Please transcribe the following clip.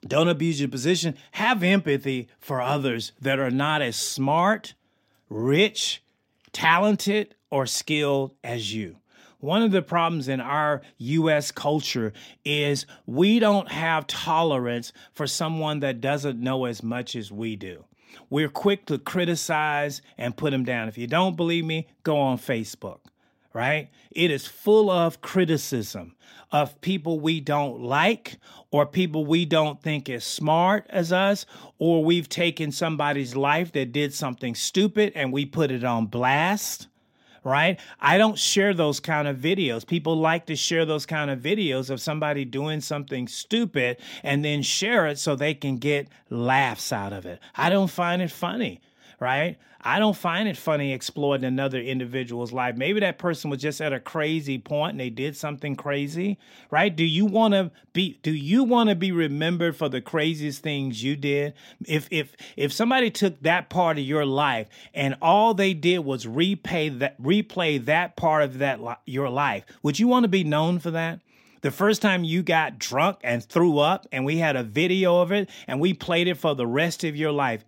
Don't abuse your position. Have empathy for others that are not as smart, rich, talented, or skilled as you. One of the problems in our U.S. culture is we don't have tolerance for someone that doesn't know as much as we do. We're quick to criticize and put them down. If you don't believe me, go on Facebook. Right? It is full of criticism of people we don't like or people we don't think is smart as us, or we've taken somebody's life that did something stupid and we put it on blast. Right? I don't share those kind of videos. People like to share those kind of videos of somebody doing something stupid and then share it so they can get laughs out of it. I don't find it funny right i don't find it funny exploring another individual's life maybe that person was just at a crazy point and they did something crazy right do you want to be do you want to be remembered for the craziest things you did if if if somebody took that part of your life and all they did was replay that replay that part of that li- your life would you want to be known for that the first time you got drunk and threw up and we had a video of it and we played it for the rest of your life